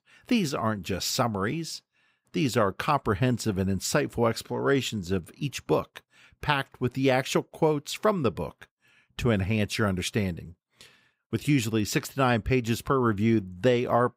These aren't just summaries these are comprehensive and insightful explorations of each book packed with the actual quotes from the book to enhance your understanding with usually 69 pages per review they are